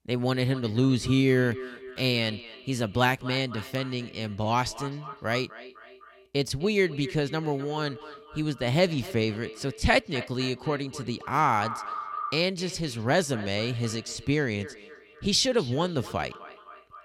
they wanted him to lose here, and he's a black man defending in Boston, right? It's weird because number one, he was the heavy favorite. So, technically, according to the odds and just his resume, his experience, he should have won the fight.